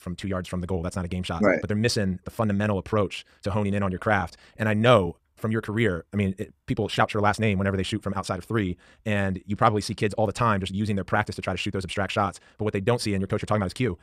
from two yards from the goal that's not a game shot right. but they're missing the fundamental approach to honing in on your craft and i know from your career i mean it, people shout your last name whenever they shoot from outside of three and you probably see kids all the time just using their practice to try to shoot those abstract shots. But what they don't see in your coach you're talking about is cue